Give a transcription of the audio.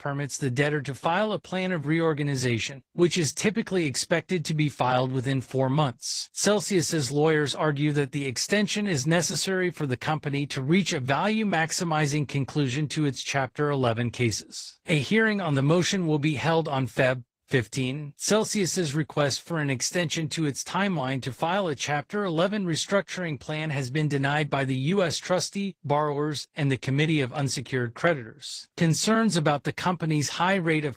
the debtor to file a plan of reorganization, which is typically expected to be filed within four months. Celsius's lawyers argue that the extension is necessary for the company to reach a value maximizing conclusion to its Chapter 11 cases. A hearing on the motion will be held on Feb. 15. Celsius's request for an extension to its timeline to file a Chapter 11 restructuring plan has been denied by the U.S. Trustee, borrowers, and the Committee of Unsecured Creditors. Concerns about the company's high rate of